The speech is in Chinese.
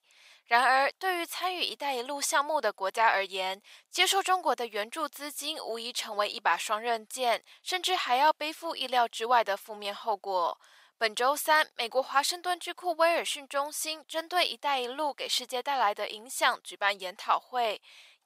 。然而，对于参与“一带一路”项目的国家而言，接受中国的援助资金无疑成为一把双刃剑，甚至还要背负意料之外的负面后果。本周三，美国华盛顿智库威尔逊中心针对“一带一路”给世界带来的影响举办研讨会